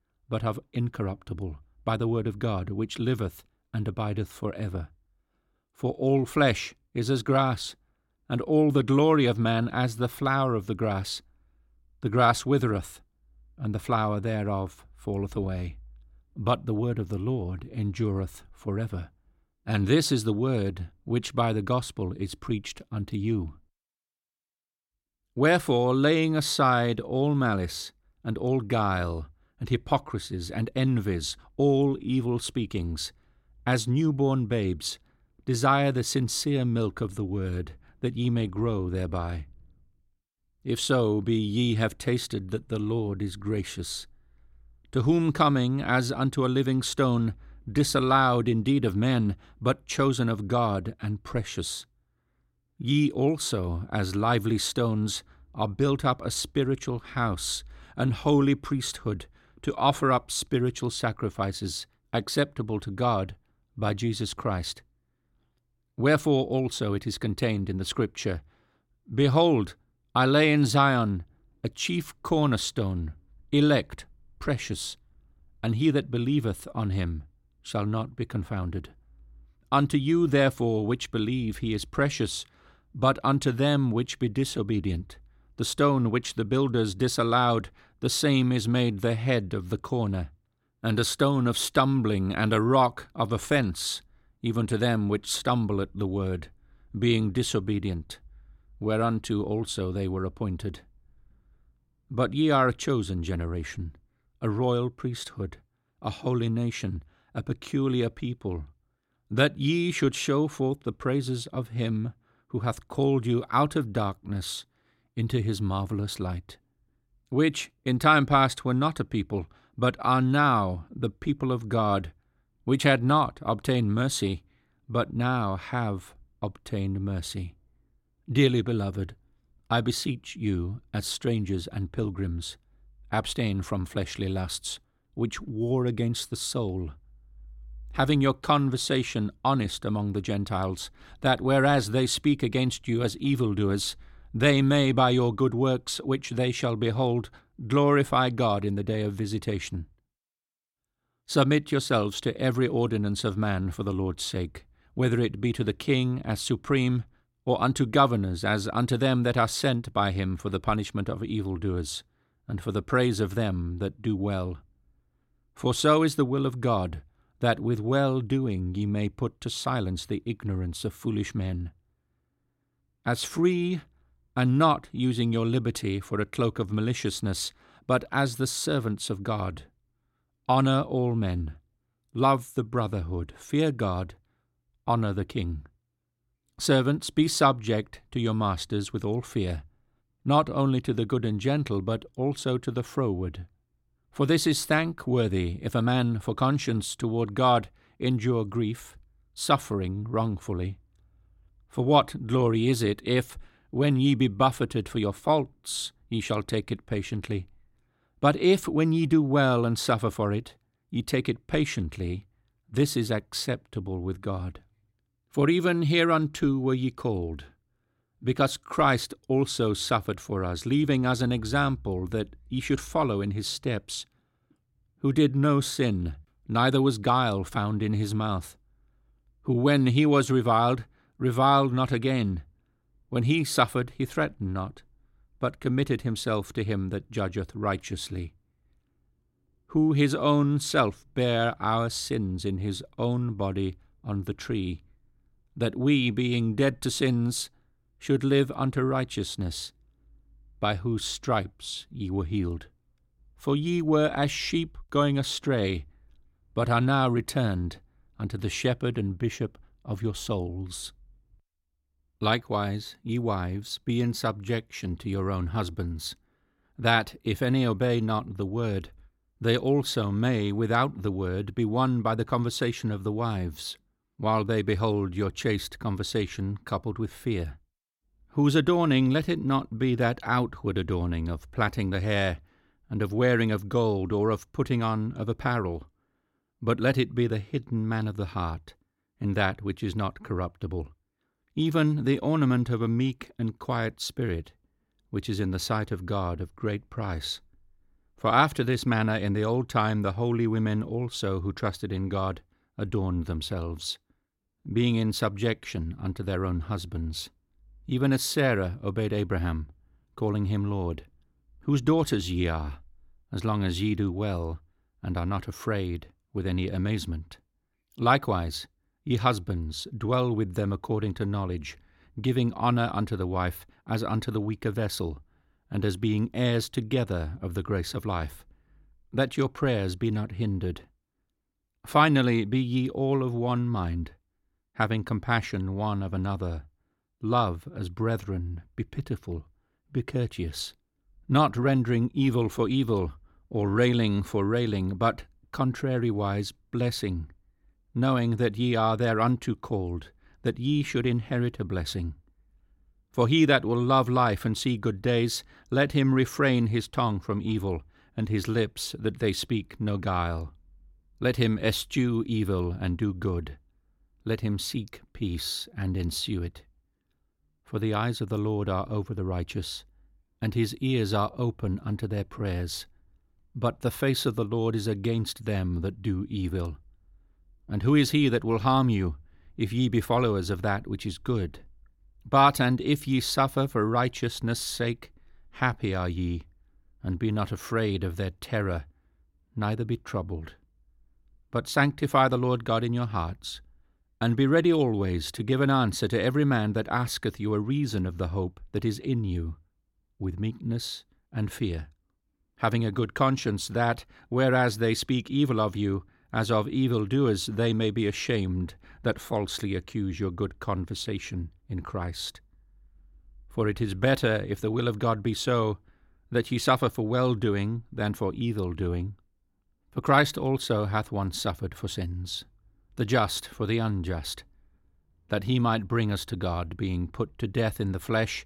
but of incorruptible by the word of God, which liveth and abideth for ever. For all flesh is as grass, and all the glory of man as the flower of the grass. The grass withereth, and the flower thereof falleth away. But the word of the Lord endureth for ever. And this is the word which by the gospel is preached unto you. Wherefore, laying aside all malice and all guile, and hypocrisies and envies, all evil speakings, as newborn babes, desire the sincere milk of the Word, that ye may grow thereby. If so be ye have tasted that the Lord is gracious, to whom coming as unto a living stone, disallowed indeed of men, but chosen of God and precious, ye also, as lively stones, are built up a spiritual house, an holy priesthood, To offer up spiritual sacrifices acceptable to God by Jesus Christ. Wherefore also it is contained in the Scripture Behold, I lay in Zion a chief cornerstone, elect, precious, and he that believeth on him shall not be confounded. Unto you therefore which believe he is precious, but unto them which be disobedient, the stone which the builders disallowed, the same is made the head of the corner, and a stone of stumbling, and a rock of offence, even to them which stumble at the word, being disobedient, whereunto also they were appointed. But ye are a chosen generation, a royal priesthood, a holy nation, a peculiar people, that ye should show forth the praises of him who hath called you out of darkness into his marvellous light which in time past were not a people but are now the people of god which had not obtained mercy but now have obtained mercy dearly beloved i beseech you as strangers and pilgrims abstain from fleshly lusts which war against the soul having your conversation honest among the gentiles that whereas they speak against you as evil doers they may by your good works which they shall behold glorify god in the day of visitation submit yourselves to every ordinance of man for the lord's sake whether it be to the king as supreme or unto governors as unto them that are sent by him for the punishment of evil doers and for the praise of them that do well for so is the will of god that with well-doing ye may put to silence the ignorance of foolish men as free and not using your liberty for a cloak of maliciousness, but as the servants of God. Honour all men, love the brotherhood, fear God, honour the king. Servants, be subject to your masters with all fear, not only to the good and gentle, but also to the froward. For this is thankworthy if a man for conscience toward God endure grief, suffering wrongfully. For what glory is it if, when ye be buffeted for your faults ye shall take it patiently but if when ye do well and suffer for it ye take it patiently this is acceptable with god for even hereunto were ye called because christ also suffered for us leaving as an example that ye should follow in his steps who did no sin neither was guile found in his mouth who when he was reviled reviled not again when he suffered, he threatened not, but committed himself to him that judgeth righteously. Who his own self bare our sins in his own body on the tree, that we, being dead to sins, should live unto righteousness, by whose stripes ye were healed. For ye were as sheep going astray, but are now returned unto the shepherd and bishop of your souls. Likewise, ye wives, be in subjection to your own husbands, that if any obey not the word, they also may, without the word, be won by the conversation of the wives, while they behold your chaste conversation coupled with fear. Whose adorning, let it not be that outward adorning of plaiting the hair, and of wearing of gold, or of putting on of apparel, but let it be the hidden man of the heart, in that which is not corruptible. Even the ornament of a meek and quiet spirit, which is in the sight of God of great price. For after this manner, in the old time, the holy women also who trusted in God adorned themselves, being in subjection unto their own husbands, even as Sarah obeyed Abraham, calling him Lord, whose daughters ye are, as long as ye do well and are not afraid with any amazement. Likewise, Ye husbands, dwell with them according to knowledge, giving honour unto the wife as unto the weaker vessel, and as being heirs together of the grace of life, that your prayers be not hindered. Finally, be ye all of one mind, having compassion one of another, love as brethren, be pitiful, be courteous, not rendering evil for evil, or railing for railing, but contrariwise blessing. Knowing that ye are thereunto called, that ye should inherit a blessing. For he that will love life and see good days, let him refrain his tongue from evil, and his lips that they speak no guile. Let him eschew evil and do good. Let him seek peace and ensue it. For the eyes of the Lord are over the righteous, and his ears are open unto their prayers. But the face of the Lord is against them that do evil. And who is he that will harm you, if ye be followers of that which is good? But, and if ye suffer for righteousness' sake, happy are ye, and be not afraid of their terror, neither be troubled. But sanctify the Lord God in your hearts, and be ready always to give an answer to every man that asketh you a reason of the hope that is in you, with meekness and fear, having a good conscience, that, whereas they speak evil of you, as of evildoers they may be ashamed that falsely accuse your good conversation in Christ. For it is better, if the will of God be so, that ye suffer for well doing than for evil doing. For Christ also hath once suffered for sins, the just for the unjust, that he might bring us to God, being put to death in the flesh,